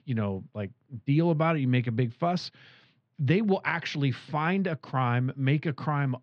you know, like deal about it, you make a big fuss. They will actually find a crime, make a crime